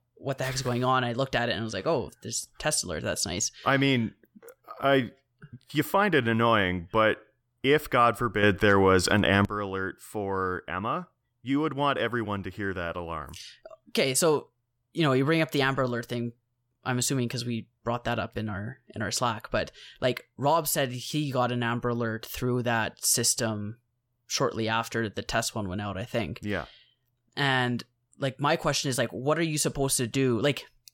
what the heck's going on? I looked at it and I was like, Oh, this test alert, that's nice. I mean I you find it annoying, but if God forbid there was an Amber Alert for Emma, you would want everyone to hear that alarm. Okay, so you know you bring up the Amber Alert thing. I'm assuming because we brought that up in our in our Slack, but like Rob said, he got an Amber Alert through that system shortly after the test one went out. I think. Yeah. And like, my question is like, what are you supposed to do? Like,